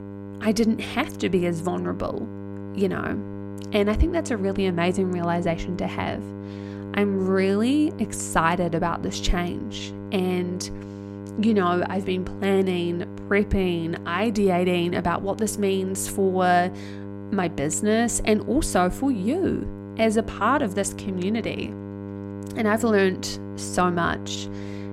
I didn't have to be as vulnerable, you know. And I think that's a really amazing realization to have. I'm really excited about this change. And, you know, I've been planning, prepping, ideating about what this means for my business and also for you as a part of this community. And I've learned so much.